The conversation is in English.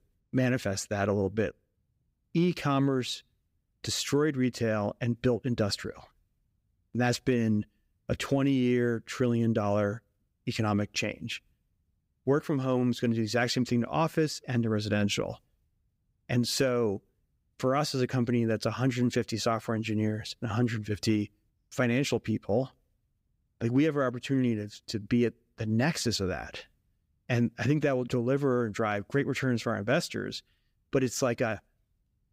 manifest that a little bit. e-commerce destroyed retail and built industrial. And that's been a 20-year trillion dollar economic change. Work from home is going to do the exact same thing to office and to residential. And so for us as a company that's 150 software engineers and 150 financial people, like we have our opportunity to to be at the nexus of that. And I think that will deliver and drive great returns for our investors, but it's like a